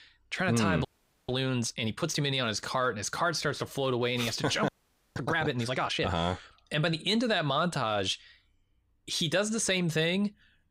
trying to tie mm. balloons and he puts too many on his cart and his cart starts to float away and he has to jump and grab it and he's like, oh shit. Uh-huh. And by the end of that montage, he does the same thing,